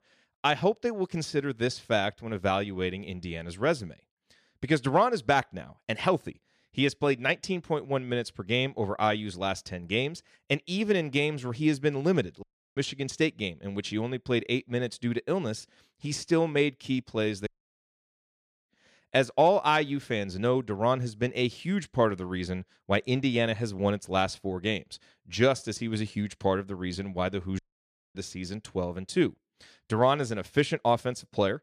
I hope they will consider this fact when evaluating Indiana's resume. Because Duran is back now and healthy. He has played 19.1 minutes per game over IU's last 10 games, and even in games where he has been limited, like Michigan State game in which he only played 8 minutes due to illness, he still made key plays that As all IU fans know, Duran has been a huge part of the reason why Indiana has won its last 4 games, just as he was a huge part of the reason why the Hoosiers the season 12 and 2. Duran is an efficient offensive player.